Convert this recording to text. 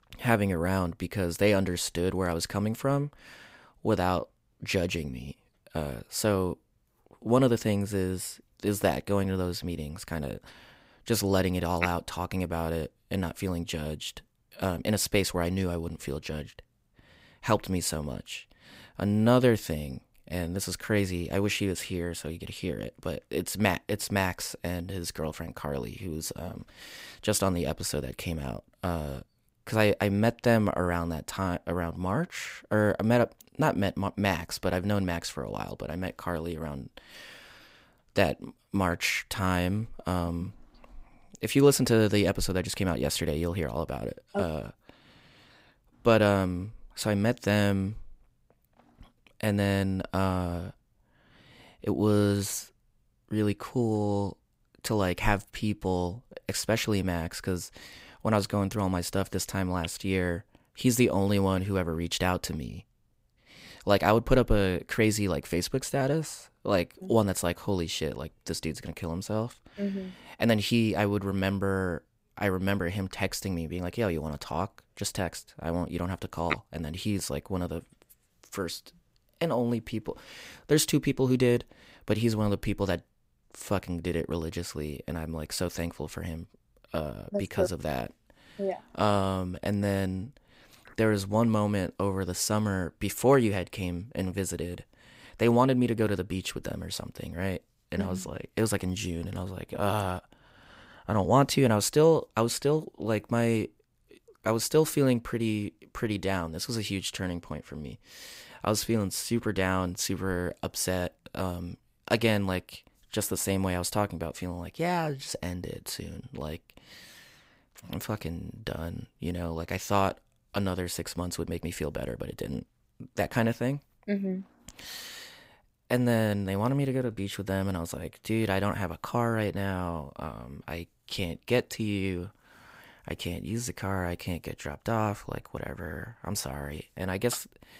having around because they understood where I was coming from without judging me. Uh, so. One of the things is is that going to those meetings, kind of just letting it all out, talking about it, and not feeling judged um in a space where I knew I wouldn't feel judged, helped me so much. another thing, and this is crazy, I wish he was here so you he could hear it, but it's ma it's Max and his girlfriend Carly who's um just on the episode that came out uh because I, I met them around that time around march or i met up not met max but i've known max for a while but i met carly around that march time um, if you listen to the episode that just came out yesterday you'll hear all about it okay. uh, but um, so i met them and then uh, it was really cool to like have people especially max because when I was going through all my stuff this time last year, he's the only one who ever reached out to me. Like, I would put up a crazy, like, Facebook status, like, mm-hmm. one that's like, holy shit, like, this dude's gonna kill himself. Mm-hmm. And then he, I would remember, I remember him texting me, being like, yo, you wanna talk? Just text. I won't, you don't have to call. And then he's like one of the first and only people. There's two people who did, but he's one of the people that fucking did it religiously. And I'm like so thankful for him. Uh, because good. of that. Yeah. Um, and then there was one moment over the summer before you had came and visited, they wanted me to go to the beach with them or something, right? And mm-hmm. I was like it was like in June and I was like, uh I don't want to and I was still I was still like my I was still feeling pretty pretty down. This was a huge turning point for me. I was feeling super down, super upset. Um again like just the same way I was talking about feeling like, yeah, it just ended soon. Like I'm fucking done. You know, like I thought another six months would make me feel better, but it didn't. That kind of thing. Mm-hmm. And then they wanted me to go to the beach with them. And I was like, dude, I don't have a car right now. Um, I can't get to you. I can't use the car. I can't get dropped off. Like, whatever. I'm sorry. And I guess